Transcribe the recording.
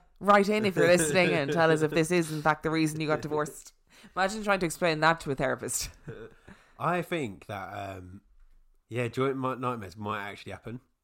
write in if you're listening and tell us if this is in fact the reason you got divorced? imagine trying to explain that to a therapist. i think that um, yeah, joint nightmares might actually happen.